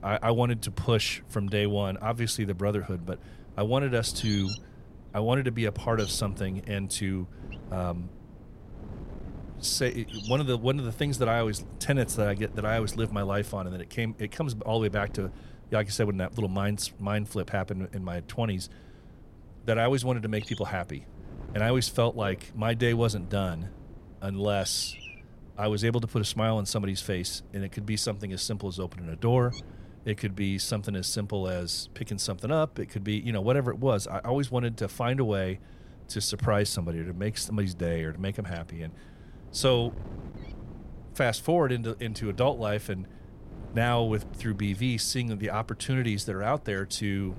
I, I wanted to push from day one, obviously the brotherhood, but I wanted us to, I wanted to be a part of something and to um, say one of the one of the things that I always tenets that I get that I always live my life on, and then it came it comes all the way back to. Yeah, like i said when that little mind, mind flip happened in my 20s that i always wanted to make people happy and i always felt like my day wasn't done unless i was able to put a smile on somebody's face and it could be something as simple as opening a door it could be something as simple as picking something up it could be you know whatever it was i always wanted to find a way to surprise somebody or to make somebody's day or to make them happy and so fast forward into, into adult life and now with through bv seeing the opportunities that are out there to